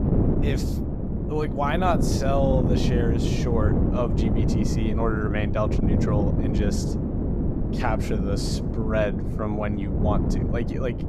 if like why not sell the shares short of gbtc in order to remain delta neutral and just capture the spread from when you want to like like